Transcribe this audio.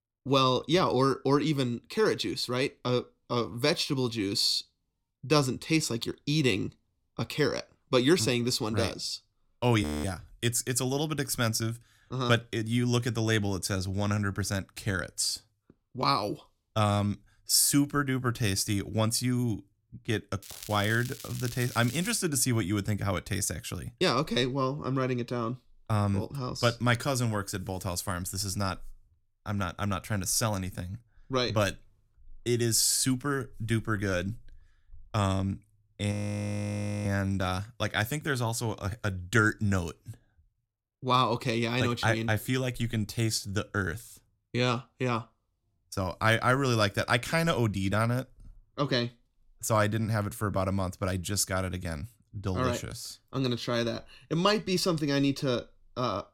Well, yeah, or or even carrot juice, right? A, a vegetable juice doesn't taste like you're eating a carrot, but you're saying this one right. does. Oh yeah, it's it's a little bit expensive, uh-huh. but it, you look at the label, it says 100% carrots. Wow. Um, super duper tasty. Once you get acquired of the taste, I'm interested to see what you would think of how it tastes actually. Yeah. Okay. Well, I'm writing it down um but my cousin works at bolt house farms this is not i'm not i'm not trying to sell anything right but it is super duper good um and uh like i think there's also a, a dirt note wow okay yeah i like, know what you mean I, I feel like you can taste the earth yeah yeah so i i really like that i kinda od'd on it okay so i didn't have it for about a month but i just got it again delicious right. i'm gonna try that it might be something i need to uh